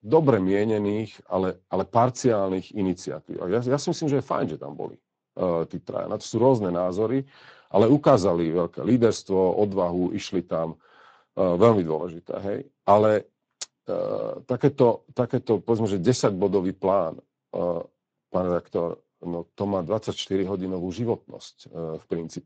dobre mienených, ale, ale parciálnych iniciatívach. Ja, ja si myslím, že je fajn, že tam boli uh, tí traja. Na to sú rôzne názory, ale ukázali veľké líderstvo, odvahu, išli tam. Uh, veľmi dôležitá, hej. Ale uh, takéto, takéto povedzme, že 10-bodový plán, uh, pán redaktor, no to má 24-hodinovú životnosť uh, v